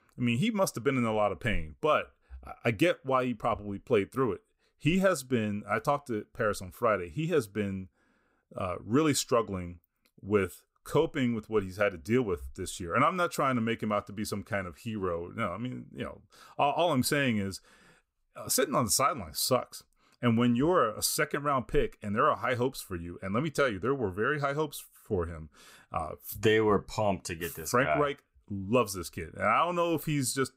I mean, he must have been in a lot of pain, but I get why he probably played through it. He has been—I talked to Paris on Friday. He has been uh, really struggling with coping with what he's had to deal with this year. And I'm not trying to make him out to be some kind of hero. No, I mean, you know, all, all I'm saying is uh, sitting on the sidelines sucks. And when you're a second-round pick and there are high hopes for you, and let me tell you, there were very high hopes for him. Uh, they were pumped to get this Frank guy. Reich. Loves this kid, and I don't know if he's just